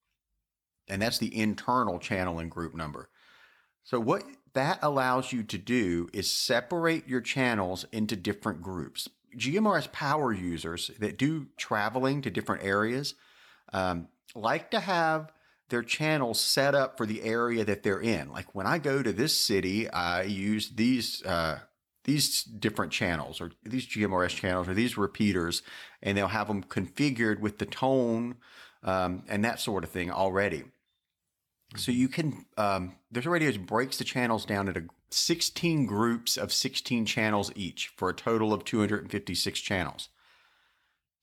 And that's the internal channel and group number. So, what that allows you to do is separate your channels into different groups. GMRS power users that do traveling to different areas um, like to have their channels set up for the area that they're in. Like, when I go to this city, I use these. Uh, these different channels, or these GMRS channels, or these repeaters, and they'll have them configured with the tone um, and that sort of thing already. Mm-hmm. So you can, um, there's a radio breaks the channels down into 16 groups of 16 channels each for a total of 256 channels.